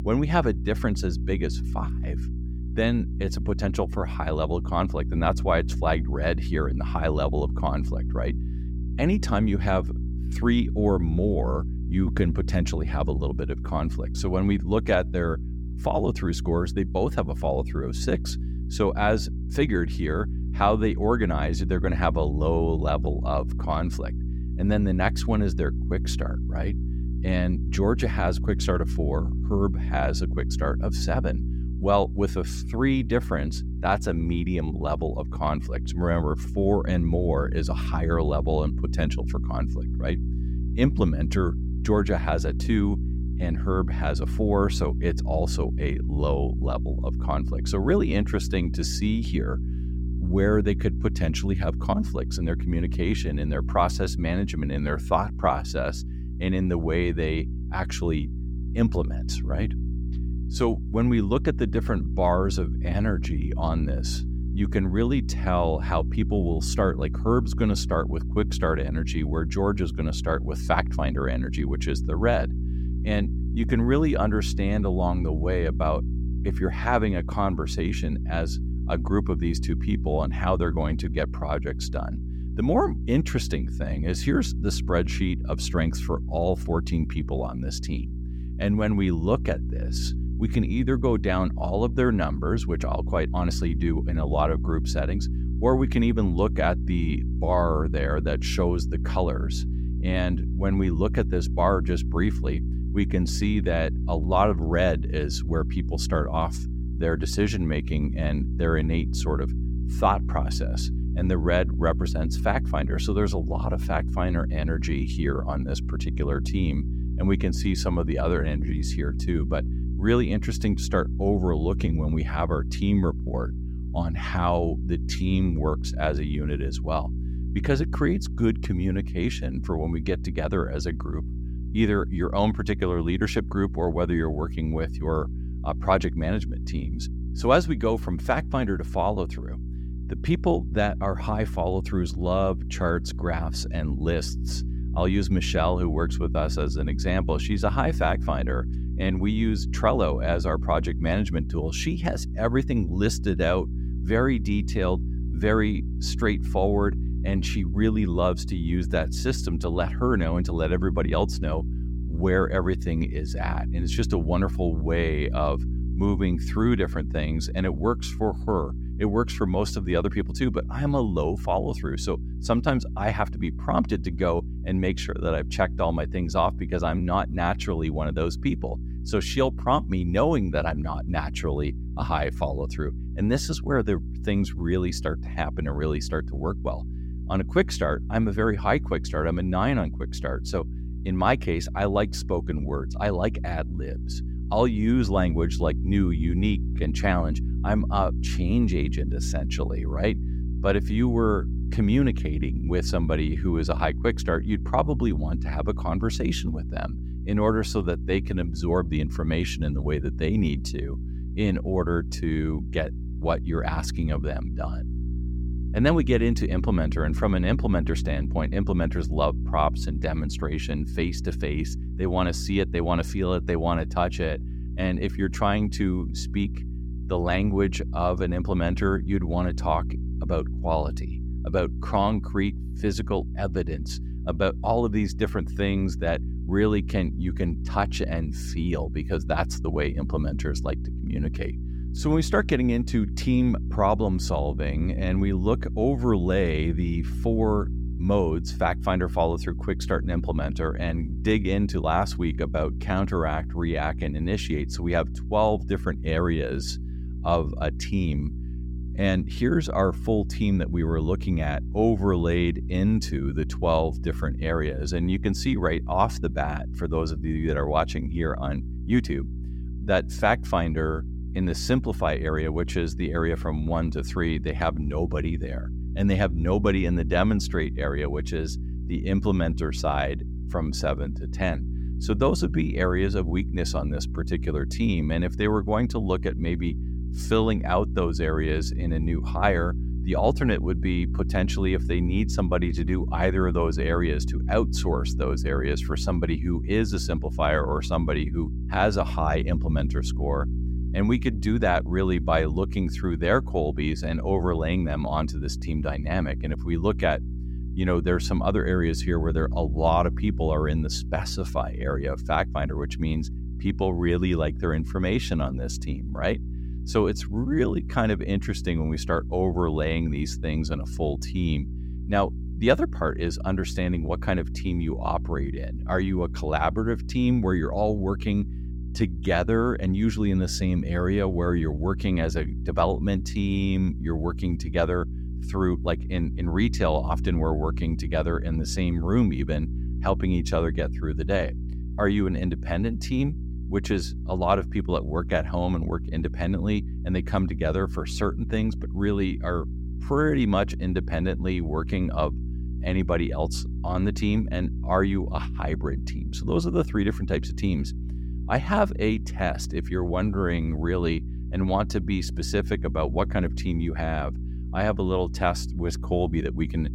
when we have a difference as big as five then it's a potential for high level of conflict and that's why it's flagged red here in the high level of conflict right anytime you have three or more you can potentially have a little bit of conflict so when we look at their follow through scores they both have a follow through of six so as figured here how they organize, they're going to have a low level of conflict. And then the next one is their quick start, right? And Georgia has a quick start of four, Herb has a quick start of seven. Well, with a three difference, that's a medium level of conflict. Remember, four and more is a higher level and potential for conflict, right? Implementer Georgia has a two, and Herb has a four. So it's also a low level of conflict. So, really interesting to see here. Where they could potentially have conflicts in their communication, in their process management, in their thought process, and in the way they actually implement, right? So when we look at the different bars of energy on this, you can really tell how people will start. Like Herb's going to start with quick start energy, where George is going to start with fact finder energy, which is the red. And you can really understand along the way about if you're having a conversation as a group of these two people and how they're going to get projects done. The more interesting thing is here's the spreadsheet of strengths for all 14 people on this team. And when we look at this, we can either go down all of their numbers, which I'll quite honestly do in a lot of group settings, or we can even look at the bar there that shows the colors. And when we look at this bar just briefly, we can see that a lot of red is where people start off. Their decision making and their innate sort of thought process. And the red represents fact finder. So there's a lot of fact finder energy here on this particular team. And we can see some of the other energies here too. But really interesting to start overlooking when we have our team report on how the team works as a unit as well, because it creates good communication for when we get together as a group, either your own particular leadership group or whether you're working with your. Uh, project management teams. So, as we go from fact finder to follow through, the people that are high follow throughs love charts, graphs, and lists. I'll use Michelle, who works with us as an example. She's a high fact finder, and we use Trello as our project management tool. She has everything listed out, very detailed, very straightforward, and she really loves to use that system to let her know and to let everybody else know. Where everything is at. And it's just a wonderful way of moving through different things. And it works for her. It works for most of the other people too. But I'm a low follow through. So sometimes I have to be prompted to go and make sure that I've checked all my things off because I'm not naturally one of those people. So she'll prompt me knowing that I'm not naturally a high follow through. And this is where the things really start to happen and really start to work well. On a quick start, I'm a very high quick start. I'm a nine on quick start. So in my case, I like spoken words. I like ad libs. I'll use language like new, unique, and challenge. I'm a change agent, essentially, right? But if you were communicating with somebody who is a high quick start, you'd probably want to have a conversation with them in order so that they can absorb the information in the way that they need to in order to get what you're asking of them done. And then we get into implementer and from an implementer standpoint implementers love props and demonstration face to face they want to see it they want to feel it they want to touch it and if you're trying to speak the language of an implementer you'd want to talk about quality about concrete physical evidence about all of these different things that really can you can touch and feel because that's the way implementers like to communicate so, when we start getting into team problem solving and we look overlay the four modes fact finder, follow through, quick start, and implementer, and dig into last week about counteract, react, and initiate. So, we have 12 different areas of a team. And here's our full team that we were looking at overlaid into the 12 different areas. And you can see right off the bat, for those of you that are watching here on YouTube, that fact finder. In the simplify area, which is the area from one to three, they have nobody there. And they have nobody in the demonstrate area, which is the implementer side from seven to 10. So those would be areas of weakness on this particular team. And if they were going to look at maybe filling out those areas in a new hire, the alternate would be potentially if they need somebody to do either of those areas to outsource those areas for somebody who is a simplifier or somebody who has a high implementer score and we could do that really by looking through their colby's and overlaying them onto this team dynamic and if we look at you know there's some other areas here where there are a lot of people are in the specify area of fact finder which means people really like their information on this team right so it's really kind of interesting when we start overlaying these things on a full team now the other part is understanding what kind of team you operate in are you a collaborative team where you're all working Together and usually in the same area where you're working as a development team, you're working together through, like in, in retail, often we're working together in the same room, even helping each other get through the day. Are you an independent team, which is a lot of people that work at home and work independently and they come together for certain things, but really are pretty much independently working of anybody else on the team? And are you a hybrid team? So, those are the three different types of teams. I have a test if you're wondering really and want to be specific about what kind of team you have. I have a little test with Colby that we can